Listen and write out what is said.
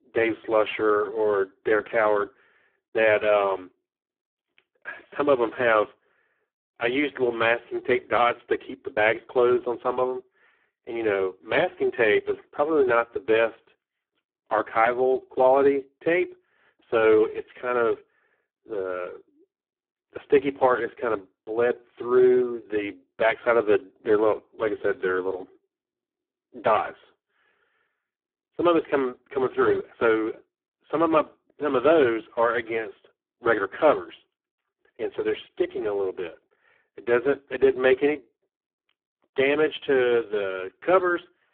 Dave Slusher or Derek Howard that um some of them have I used little masking tape dots to keep the bags closed on some of them, and you know masking tape is probably not the best archival quality tape. So it's kind of the the sticky part is kind of bled through the backside of the they're little like I said they're little dots. Some of it's coming coming through. So some of my some of those are against regular covers. And so they're sticking a little bit. It doesn't it didn't make any damage to the covers.